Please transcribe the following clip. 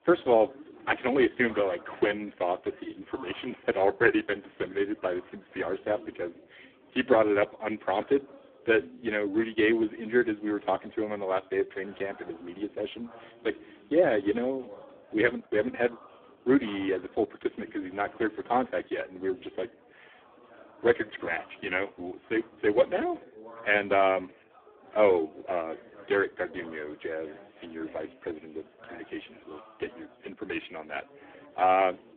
first of all i can only assume that like quinn thought that the information had already been disseminated by the team's pr staff because he brought it up unprompted that you know rudy gay was injured as we were talking to him on the last day of training camp in his media session like yeah you know we haven't we haven't had rudy as a full participant because he's not cleared for contact yet and we were just like record scratch you know say say what now and um oh uh Derek Garduno, Jazz Senior Vice President of Communications, will get you information on that.